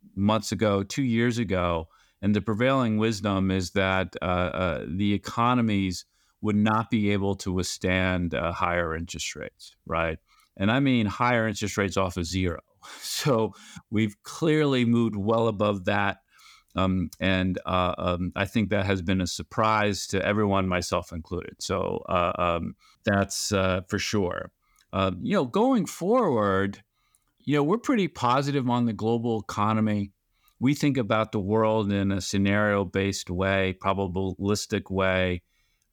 months ago, two years ago, and the prevailing wisdom is that uh, uh, the economies would not be able to withstand uh, higher interest rates, right? And I mean higher interest rates off of zero. So, we've clearly moved well above that. Um, and uh, um, I think that has been a surprise to everyone, myself included. So, uh, um, that's uh, for sure. Uh, you know, going forward, you know, we're pretty positive on the global economy. We think about the world in a scenario based way, probabilistic way.